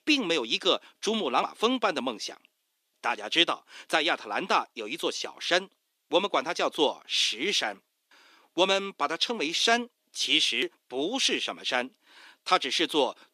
并没有一个珠穆朗玛峰般的梦想。大家知道，在亚特兰大有一座小山，我们管它叫做石山。我们把它称为山，其实不是什么山，它只是座